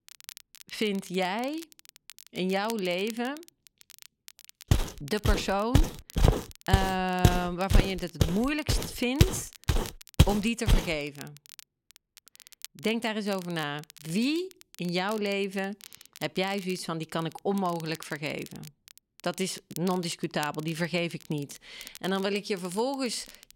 vind jij in jouw leven de persoon uh, waarvan je het het moeilijkst vindt om die te vergeven? Denk daar eens over na. Wie in jouw leven heb jij zoiets van, die kan ik onmogelijk vergeven. Dat is non-discutabel, die vergeef ik niet. En dan wil ik je vervolgens